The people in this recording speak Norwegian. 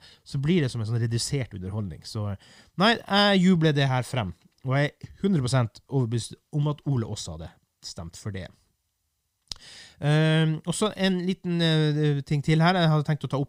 så blir det som en sånn redusert underholdning. Så nei, jeg jubler det her frem, og jeg er 100 overbevist om at Ole også hadde stemt for det. Uh, også en liten uh, ting til her jeg hadde tenkt å ta